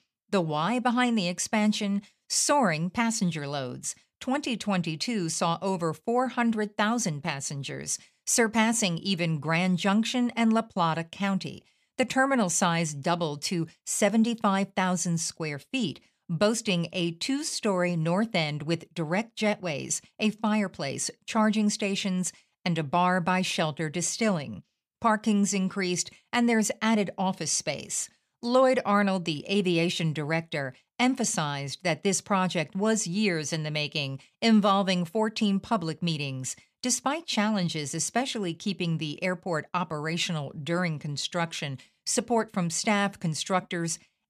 The why behind the expansion? Soaring passenger loads. 2022 saw over 400,000 passengers, surpassing even Grand Junction and La Plata County. The terminal size doubled to 75,000 square feet, boasting a two story north end with direct jetways, a fireplace, charging stations, and a bar by Shelter Distilling. Parkings increased, and there's added office space. Lloyd Arnold, the aviation director, emphasized that this project was years in the making, involving 14 public meetings. Despite challenges, especially keeping the airport operational during construction, support from staff, constructors,